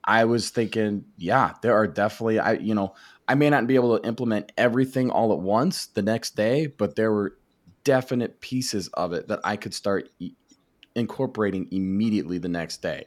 I was thinking, yeah, there are definitely I you know I may not be able to implement everything all at once the next day, but there were definite pieces of it that I could start e- incorporating immediately the next day,